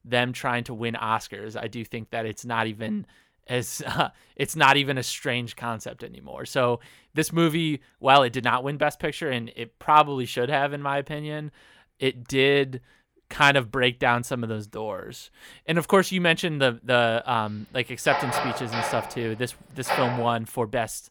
them trying to win Oscars, I do think that it's not even. As uh, it's not even a strange concept anymore. So this movie, while it did not win Best Picture, and it probably should have, in my opinion, it did kind of break down some of those doors. And of course, you mentioned the the um like acceptance speeches and stuff too. This this film won for Best